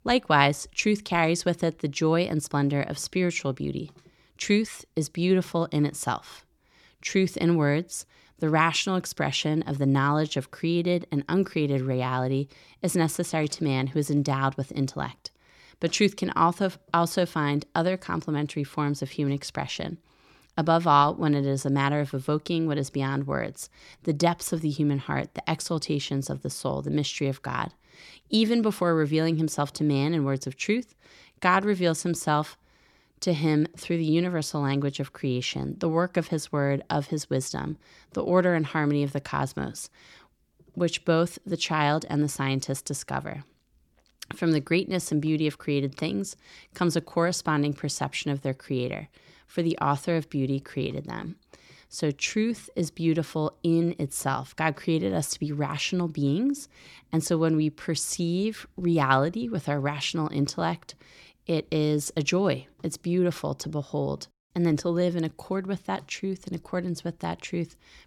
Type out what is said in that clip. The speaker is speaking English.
Likewise, truth carries with it the joy and splendor of spiritual beauty. Truth is beautiful in itself. Truth in words, the rational expression of the knowledge of created and uncreated reality is necessary to man who is endowed with intellect. But truth can also find other complementary forms of human expression. Above all, when it is a matter of evoking what is beyond words, the depths of the human heart, the exaltations of the soul, the mystery of God. Even before revealing himself to man in words of truth, God reveals himself to him through the universal language of creation, the work of his word, of his wisdom, the order and harmony of the cosmos, which both the child and the scientist discover. From the greatness and beauty of created things comes a corresponding perception of their creator, for the author of beauty created them. So, truth is beautiful in itself. God created us to be rational beings. And so, when we perceive reality with our rational intellect, it is a joy. It's beautiful to behold. And then to live in accord with that truth, in accordance with that truth,